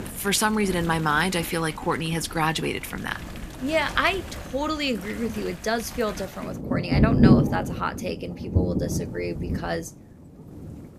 for some reason in my mind I feel like Courtney has graduated from that. Yeah, I totally agree with you. It does feel different with Courtney. I don't know if that's a hot take and people will disagree because